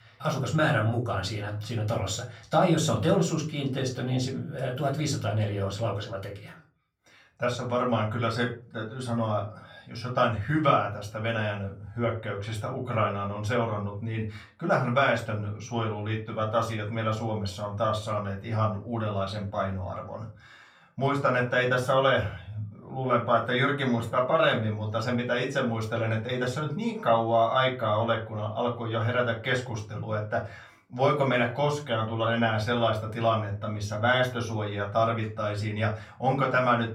asukasmäärän mukaan siinä, siinä, talossa. Tai jos se on teollisuuskiinteistö, niin se, äh, 1504 on se laukaseva tekijä. Tässä on varmaan kyllä se, täytyy sanoa, jos jotain hyvää tästä Venäjän hyökkäyksestä Ukrainaan on seurannut, niin kyllähän väestön liittyvät asiat meillä Suomessa on taas saaneet ihan uudenlaisen painoarvon muistan, että ei tässä ole, luulenpa, että Jyrki muistaa paremmin, mutta se mitä itse muistelen, että ei tässä nyt niin kauan aikaa ole, kun alkoi jo herätä keskustelua, että voiko meillä koskaan tulla enää sellaista tilannetta, missä väestösuojia tarvittaisiin ja onko tämä nyt